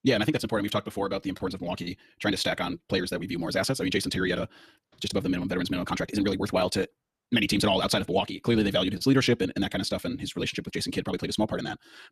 yeah and i think that's important we've talked before about the importance of milwaukee trying to stack on players that we view more as assets i mean jason Terrietta, just above the minimum veterans minimum contract isn't really worthwhile to many teams at all outside of milwaukee clearly they valued his leadership and, and that kind of stuff and his relationship with jason kidd probably played a small part in that